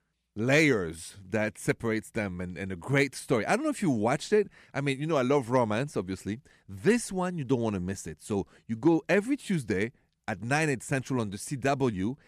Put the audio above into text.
layers that separates them and, and a great story i don't know if you watched it i mean you know i love romance obviously this one you don't want to miss it so you go every tuesday at 9 central on the CW.